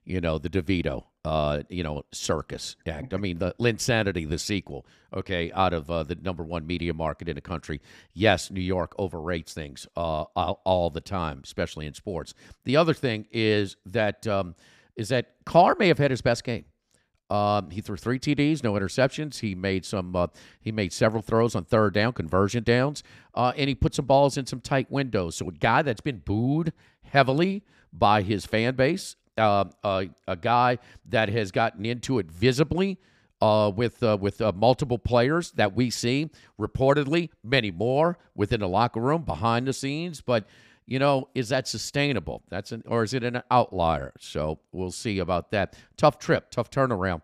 you know, the DeVito. Uh, you know, circus act. I mean, the Lynn Sanity, the sequel. Okay, out of uh, the number one media market in the country. Yes, New York overrates things. Uh, all, all the time, especially in sports. The other thing is that, um, is that Carr may have had his best game. Um, he threw three TDs, no interceptions. He made some. Uh, he made several throws on third down conversion downs. Uh, and he put some balls in some tight windows. So a guy that's been booed heavily by his fan base. Uh, uh, a guy that has gotten into it visibly, uh, with uh, with uh, multiple players that we see reportedly many more within the locker room behind the scenes, but you know is that sustainable that's an or is it an outlier so we'll see about that tough trip tough turnaround